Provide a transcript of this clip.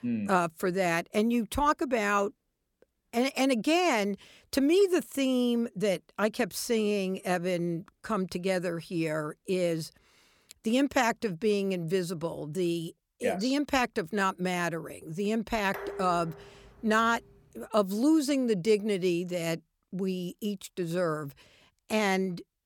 uh, for that and you talk about and and again to me the theme that i kept seeing evan come together here is the impact of being invisible the yes. the impact of not mattering the impact of not of losing the dignity that we each deserve and